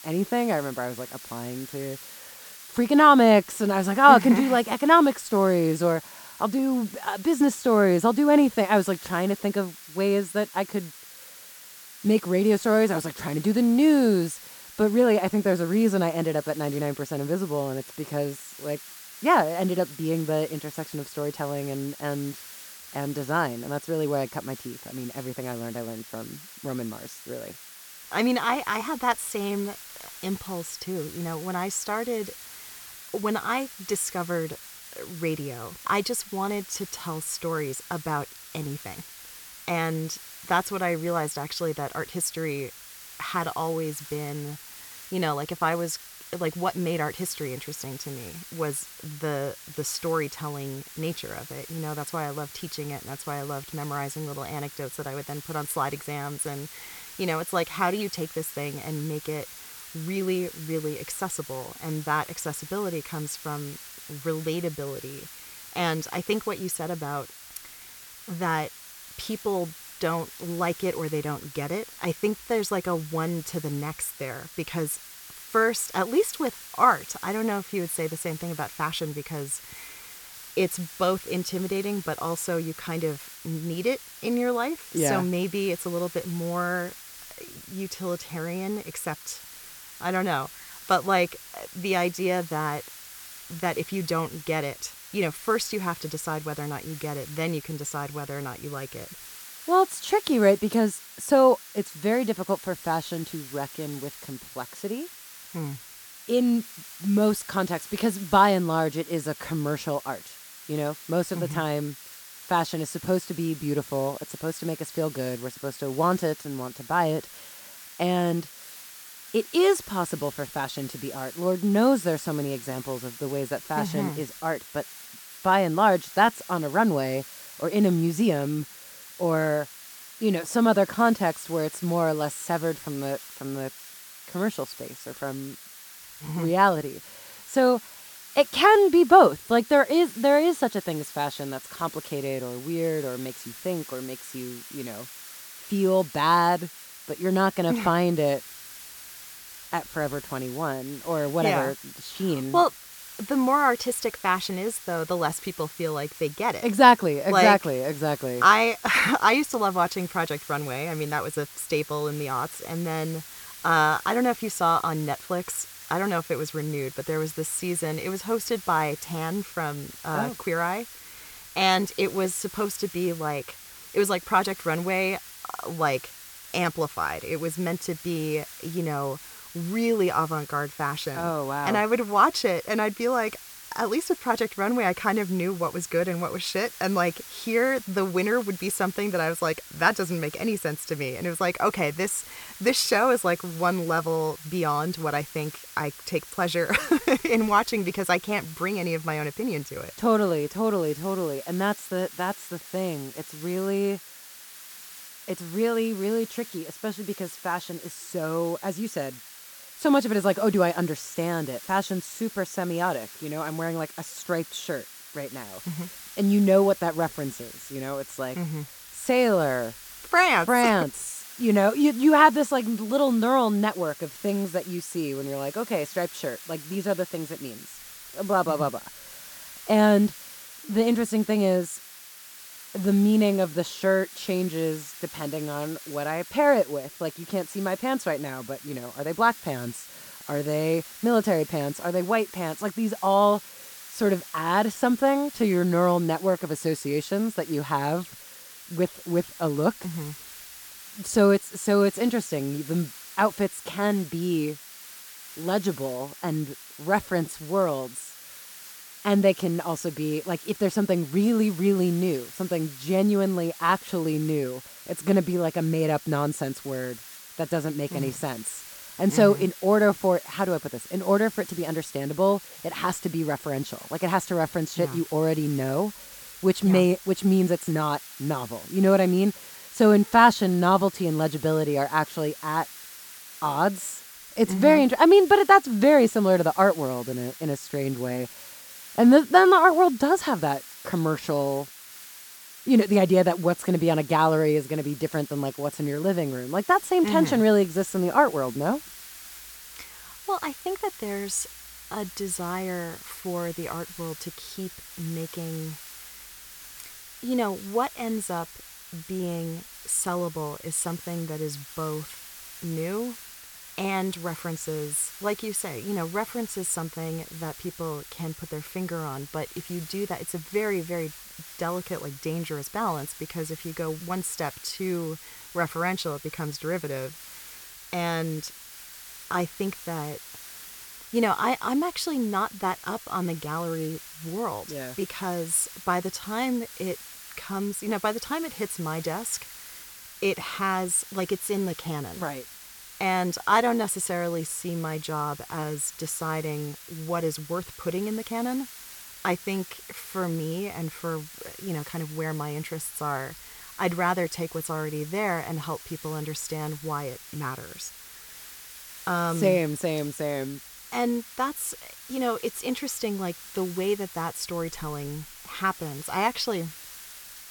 anything. I remember I was like applying to freakonomics and i was like oh i can do like economic stories or i'll do uh, business stories i'll do anything i was like trying to think of ways that i could make radio stories i was like trying to do the news but really i think there's a reason i ended up at 99% invisible and it's because like yeah it ended up being the intersection of storytelling and and and design and that's really where i cut my teeth i mean everything i learned i learned from roman mars really i mean i i had that same impulse too you know when i started when i discovered radio i just wanted to tell stories about anything and that's what i realized actually that art history had always been you know like if i was like what made art history interesting to me was the the storytelling nature of it you know that's why i love teaching it and that's why i loved memorizing little anecdotes that i would then put on slide exams and you know it's like how do you take this thing and make it Really, really accessible. And that accessibility comes from relatability. And I think what you said about that people don't like it or they don't get it, I think there's like a one to the next there. Because, first, at least with art, I don't know if you would say the same thing about fashion, because it's both intimidating, but also you kind of need it in your life. Yeah. So maybe it's a little bit more utilitarian, except. I don't know. But like the idea that that if you don't get it, you know, first you have to decide whether or not you get it, then you can decide whether or not you like it. Well, it's tricky, right? Because so it's very difficult for fashion to reckon with complexity hmm. in most contexts because by and large it is a commercial art, you know. Most of mm-hmm. the time fashion is supposed to be beautiful. It's supposed to make us feel good. We're supposed to want it and want to buy it. And it is possible for fashion to be art. Lord knows there are so many examples of the ways that fashion uh-huh. is art, but by and large, that's on a runway or in a museum or you know some other context where it's more or less severed from the from the commercial space or from reality. So it can be both like there is there is such a thing as fashion that's complicated or weird or makes you think or makes you you know feel bad, but you're not going to find it. At Forever Twenty One or whatever yeah. sheen. Well, the more artistic fashion is, though, the less people feel like they get it. Exactly, exactly, like, exactly. I I used to love watching Project Runway. I mean, that was a staple in the aughts. And then uh, I don't know if you saw on Netflix. I don't know if it was renewed, but there was this season. It was hosted by Tan from uh, oh. Queer Eye, and it was supposed to be like it was like Project Runway, uh, like amplified. It was meant to be, you know really avant garde fashion. Oh wow. And I would watch it and I'd be like, at least with Project Runway, I kind of knew what was good and what was shit and like here the winner would be something that I was like, that doesn't make any sense to me and it was like, okay, this this show is like one level beyond what I think I take pleasure in watching because I can't bring any of my own opinion to it. Totally, totally, totally. And that's the that's the thing. It's really it's really, really tricky, especially because fashion is so as you said, so much of it is like, oh, do I understand it? Fashion's super semiotic, you know? I'm wearing like a striped shirt right now. Mm-hmm. And you know what that references, you know? It's like mm-hmm. Sailor, France. France. you know, you, you have this like little neural network of things that you see when you're like, okay, striped shirt. Like these are the things it means. Blah, blah, mm-hmm. blah, blah. And the interesting thing is the meaning of the shirt changes depending on what i pair it with like you can't see my pants right now but you know are they black pants are they military pants are they white pants like these all sort of add something to your neural network of associations that you have with with a look mm-hmm. so it's so it's interesting the outfits can be legible and reference worlds and they can also be like if there's something really really new something genuinely actually new it's going to be like a made up nonsense word that doesn't make mm-hmm. any sense and mm-hmm. so in order for how do i put this in order for it to be understandable it has to be referential like it has to reference shit yeah. you already know which yeah. may which means it's not novel you know what i mean so in fashion novelty and legibility are actually at odds it's mm-hmm. very intri- i mean but that's very similar to the art world in a in a strange way and then the art world does have that commercial, you know, the idea that what's going to be on a gallery is going to be different than like what's in your living room. Like that same tension mm-hmm. really exists in the art world, no? Well, I think that there's a desire for the art world to keep making, you know, what ends up being sellable is something that is both new. And references, like you say, you know, reference is something that people can put their finger on. But if you do that, it's a very, very delicate, like, dangerous balance. Because if you go one step too referential, it becomes derivative. And I think that, you know, I, I'm actually not that up on the gallery world. Yeah. Because by the time it comes, you know, by the time it hits my desk, it has, like, it's in the canon. Right. And I don't necessarily see my job as deciding what is worth putting in the canon. I think for me and for you know kind of where my interests are, I'd rather take what's already there and help people understand why it matters. Um, same, same, same. And that's you know it's interesting like the way that that storytelling happens. I actually,